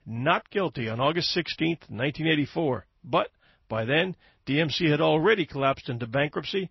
not guilty on August 16, 1984, but by then DMC had already collapsed into bankruptcy